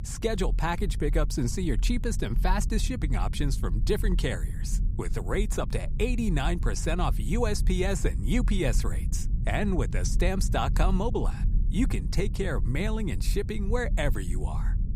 Schedule package pickups and see your cheapest and fastest shipping options from different carriers. With rates up to 89% off USPS and UPS rates. And with the Stamps.com mobile app, you can take care of mailing and shipping wherever you are.